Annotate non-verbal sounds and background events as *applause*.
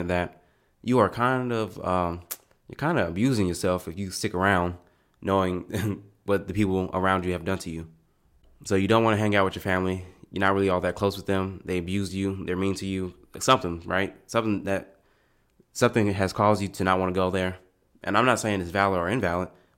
that you are kind of um, you're kind of abusing yourself if you stick around, knowing *laughs* what the people around you have done to you. So you don't want to hang out with your family. You're not really all that close with them. They abused you. They're mean to you. Like something, right? Something that something has caused you to not want to go there. And I'm not saying it's valid or invalid,